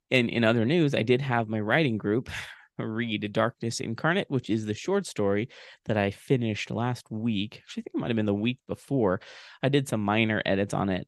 and in other news, I did have my writing group. Read "Darkness Incarnate," which is the short story that I finished last week. Actually, I think it might have been the week before. I did some minor edits on it